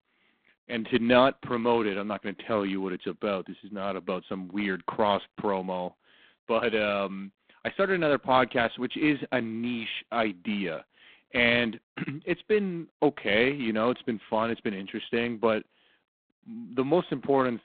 And to not promote it, I'm not going to tell you what it's about. This is not about some weird cross promo. But um, I started another podcast, which is a niche idea. And it's been okay. You know, it's been fun, it's been interesting. But the most important